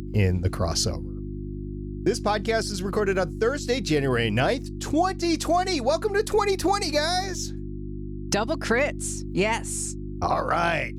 in the crossover this podcast is recorded on thursday january 9th 2020 welcome to 2020 guys double crits yes all right